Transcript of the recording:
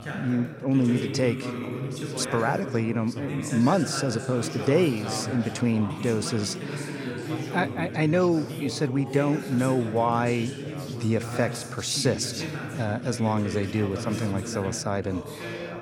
you only need to take, Sporadically, you know, months as opposed to days in between doses. I, I, I know you said we don't know why the effects persist uh, as long as they do with something like psilocybin.